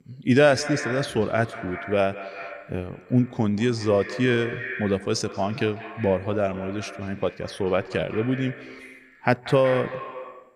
ایده اصلی استفاده از سرعت بود و اون کندی ذاتی مدافع سپاهان که بارها در موردش تو همین پادکست صحبت کرده بودیم حتی